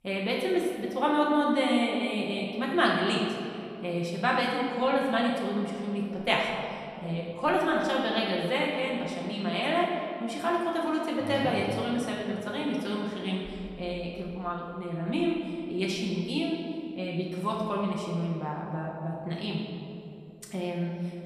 eh, בעצם בצורה מאוד מאוד eh, eh, eh, eh, כמעט מעגלית. שבה בעצם כל הזמן יצורים ממשיכים להתפתח. כל הזמן, עכשיו ברגע זה, כן, בשנים האלה, ממשיכה לקרות אבולוציה בטבע. נכון. יצורים מסוימים נוצרים, יצורים אחרים, כלומר, נעלמים, יש שינויים בעקבות כל מיני שינויים בתנאים.